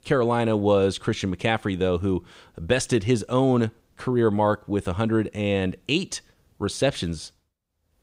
Carolina was Christian McCaffrey, though, who bested his own career mark with 108 receptions